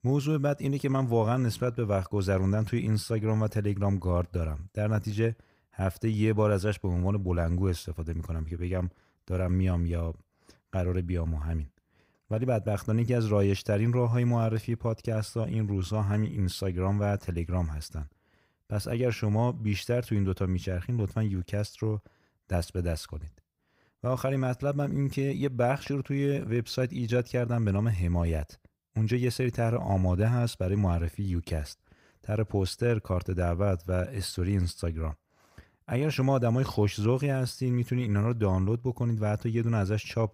موضوع بعد اینه که من واقعا نسبت به وقت گذروندن توی اینستاگرام و تلگرام گارد دارم در نتیجه هفته یه بار ازش به با عنوان بلنگو استفاده میکنم که بگم دارم میام یا قرار بیام و همین ولی بدبختانه یکی از رایشترین راه های معرفی پادکست ها این روزها همین اینستاگرام و تلگرام هستند. پس اگر شما بیشتر تو این دوتا میچرخین لطفا یوکست رو دست به دست کنید. و آخرین مطلب هم این که یه بخشی رو توی وبسایت ایجاد کردم به نام حمایت. اونجا یه سری طرح آماده هست برای معرفی یوکست. تر پوستر، کارت دعوت و استوری اینستاگرام. اگر شما آدمای خوش‌ذوقی هستین میتونید اینا رو دانلود بکنید و حتی یه دونه ازش چاپ